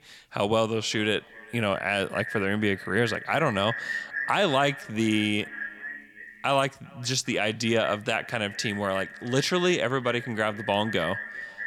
How well they'll shoot it, you know, at, like for their NBA careers. Like I don't know, I like the, I like just the idea of that kind of team where like literally everybody can grab the ball and go. Like